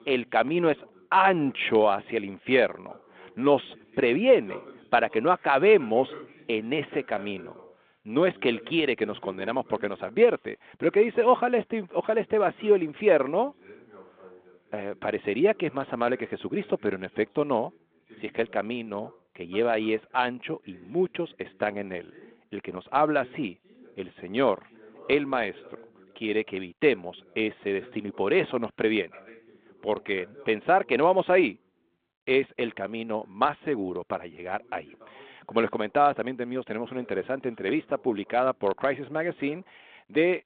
el camino es ancho hacia el infierno. Nos previene para que no acabemos en ese camino. No es que Él quiere que nos condenamos porque nos advierte. Pero que dice, ojalá esté ojalá este vacío el infierno, eh, parecería que es más amable que Jesucristo. Pero en efecto no. Si es que el camino que lleva ahí es ancho y muchos están en Él. El que nos habla así, el Señor, el Maestro quiere que evitemos ese destino y por eso nos previene, porque pensar que no vamos ahí es el camino más seguro para llegar ahí. Como les comentaba también amigos, tenemos una interesante entrevista publicada por Crisis Magazine